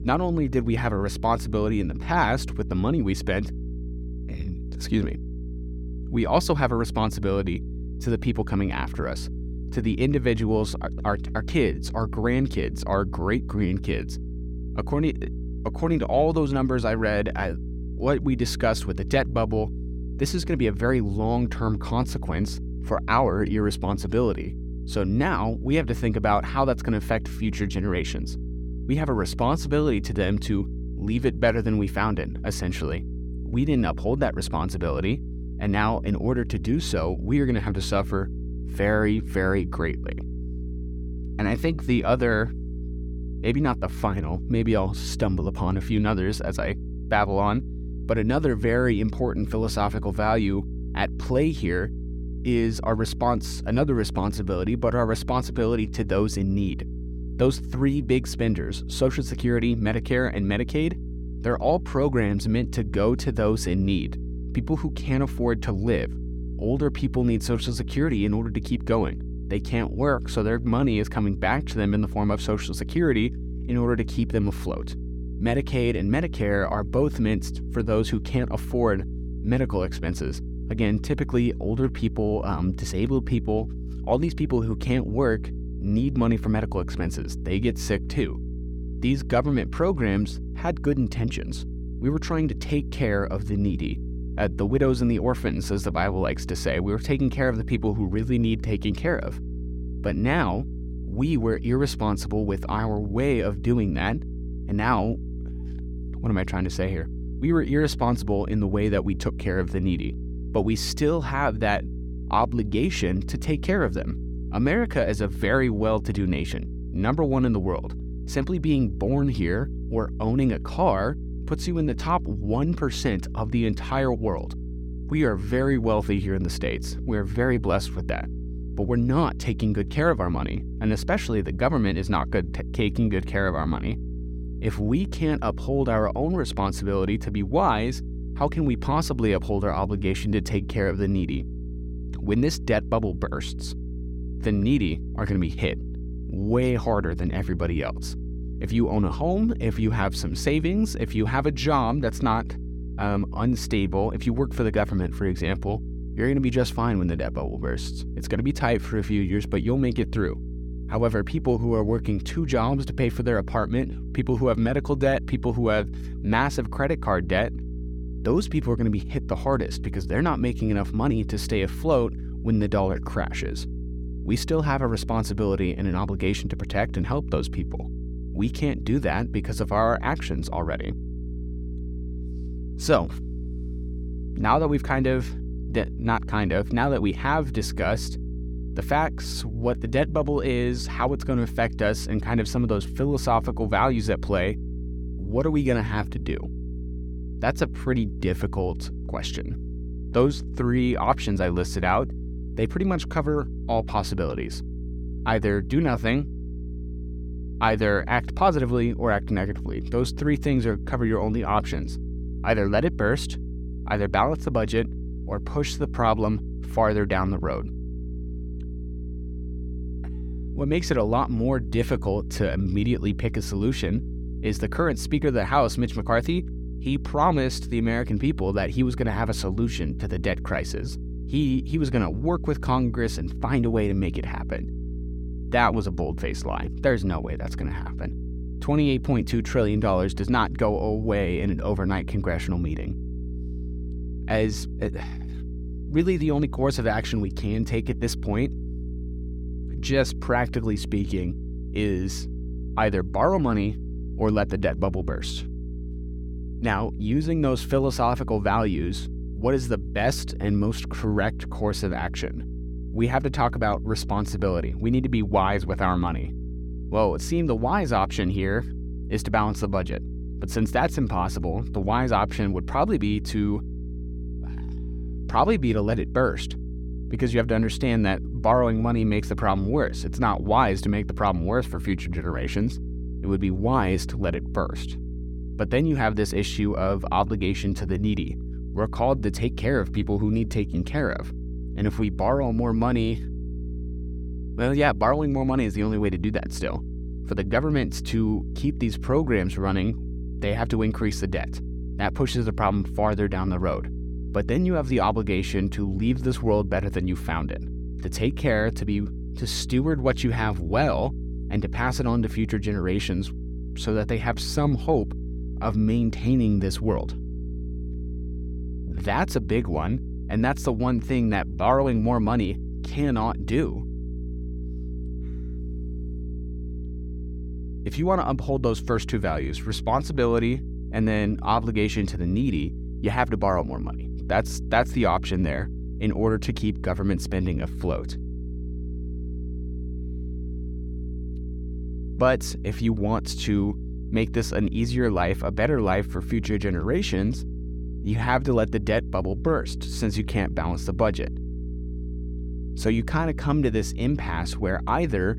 Not only did we have a responsibility in the past with the money we spent, and excuse me, we also have a responsibility to the people coming after us. To the individuals, our, our kids, our grandkids, our great grandkids, according according to all those numbers I read, I, what we discussed with the debt bubble, this is going to be a very long term consequence for our irresponsibility. So now we have to think about how that's going to affect future generations. We have a responsibility to them to leave it better than we found it. Essentially, we didn't uphold that responsibility, and now in order to do so, we are going to have to suffer. Very, very greatly. And I think the other, maybe not the final, maybe I'll stumble upon a few others as I babble on, but another very important philosophical value at play here is our response, another responsibility, but our responsibility to those in need. Those three big spenders Social Security, Medicare, and Medicaid they're all programs meant to go to those in need, people who can't afford to live. Older people need Social Security in order to keep going. They can't work, so their money is coming back to them in the form of Social Security in order to keep them afloat. Medicaid and Medicare are both minced for those who can't afford medical expenses. Again, typically older people, um, disabled people, all these people who can't work need money for medical expenses. They get sick too. These government programs had good intentions. We were trying to take care of the needy. At uh, the widows and the orphans, as the Bible likes to say, we were taking care of the people who really need taking care of. But now we were irresponsible with our way of doing that. And now, what am I trying to say here? We were irresponsible in the way that we took care of the needy. But we still have that obligation to take care of them. America is a very well to do nation, number one in the world. Simply being born here or owning a car puts you in the top one percent of the entire world. We are very wealthy here in the States. We're very blessed with that. But we're not taking good care of our money. And especially the government is not good t- taking good care of our money. If we can't uphold our own responsibility to be wise, how can we possibly uphold our obligation to take care of the needy? When this debt bubble bursts, the needy are going to be hit way harder than everybody else. If you own a home, if you have some savings, if you have a job that's not um, unstable, if you work for the government, for example, you're going to be just fine when the debt bubble bursts. It's going to be tight for a few years, but you'll make it through. However, people who are working two jobs to pay for their apartment, people who have medical debt, people who have massive credit card debt, those people are going to be hit the hardest because they're not making enough money to stay afloat when the dollar crashes. We still have a responsibility and an obligation to protect and help those people. We can't do that because of our actions already. So, now that we've kind of, not kind of, now that we have discussed the facts, what the debt bubble is, how it's going to affect us, and kind of some of those philosophical values at play, what are we going to have to do? That's a pretty difficult question. Those three options I listed out, they pretty much cover all possibilities. Either do nothing either act positively or act negatively those three things are cover your only options either let it burst either balance the budget or push the problem farther down the road what makes it a lot more difficult to immediately pick a solution is the current speaker of the house mitch mccarthy he promised the american people that he was going to have a solution to the debt crisis he, he was going to work with congress and find a way to make it happen that was a bold faced lie. There's no way that's going to happen. $28.2 trillion does not go away in an overnight congressional meeting. As uh, really the only course of action we can take at this point, just practically speaking, is either borrow money or let the debt bubble burst. Now, using those philosophical values, what is the best and most correct course of action? we have to talk about responsibility we need to be wise with our money well it seemed the wise option here is to balance the budget but since that's impossible the wise option would probably be to probably be to let it burst because you have to understand that borrowing money makes the problem worse it's not wise to make the problem worse for future generations it would be wise to let it burst but then you have this issue of obligation to the needy we're called to take care of people who need taking care of and if we borrow more money well yeah borrowing more money is the only way to do that still for the governments to keep these programs running they have to increase the debt that pushes the problem farther down the road but then you have the obligation to leave this world better than you found it to take care to be to steward what you have well and to pass it on to future generations so that they have some hope of maintaining this world that's a big one and that's the one thing that borrowing more money cannot do. If you want to uphold those first two values, responsibility and then obligation to the needy, you have to borrow more money. That's, that's the option there in order to keep government spending afloat. But if you want to make this an easier life, a better life for future generations, you have to let the debt bubble burst since you can't balance the budget. So, you kind of come to this impasse where either